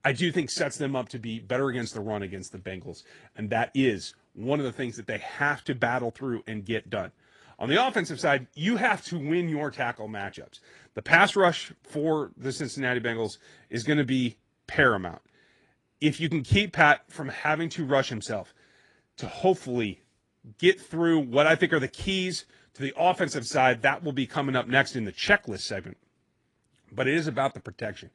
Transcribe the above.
i do think sets them up to be better against the run against the bengals and that is one of the things that they have to battle through and get done on the offensive side you have to win your tackle matchups the pass rush for the cincinnati bengals is going to be paramount if you can keep Pat from having to rush himself to hopefully get through what I think are the keys to the offensive side, that will be coming up next in the checklist segment. But it is about the protection.